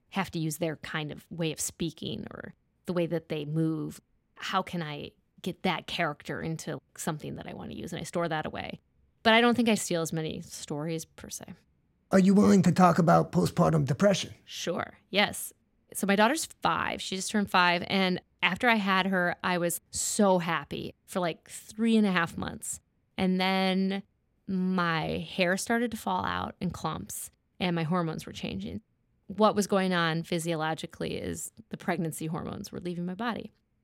have to use their kind of way of speaking or the way that they move. How can I get that character into something that I want to use? And I store that away. But I don't think I steal as many stories per se. Are you willing to talk about postpartum depression? Sure. Yes. So, my daughter's five. She just turned five. And after I had her, I was so happy for like three and a half months. And then my hair started to fall out in clumps and my hormones were changing. What was going on physiologically is the pregnancy hormones were leaving my body